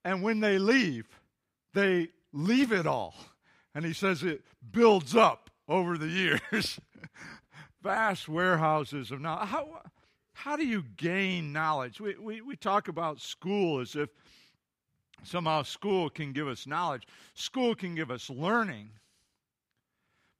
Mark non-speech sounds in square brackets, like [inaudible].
And when they leave, they leave it all. And he says, It builds up over the years. [laughs] Vast warehouses of knowledge. How, how do you gain knowledge? We, we, we talk about school as if somehow school can give us knowledge, school can give us learning.